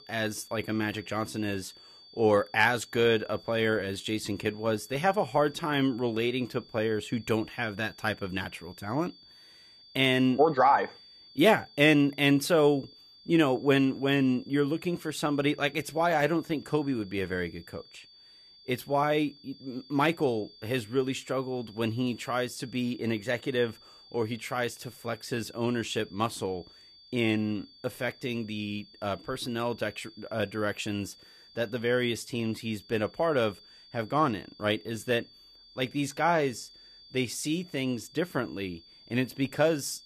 as like a Magic Johnson is, or as good a player as Jason Kidd was, they have a hard time relating to players who don't have that type of natural talent and or drive. Yeah, and and so you know when when you're looking for somebody, like it's why I don't think Kobe would be a very good coach. It's why Michael has really struggled when he tries to be an executive or he tries to flex his ownership muscle in affecting the uh, personnel de- uh, directions that the various teams he's been a part of have gone in right is that like these guys they see things differently and it's because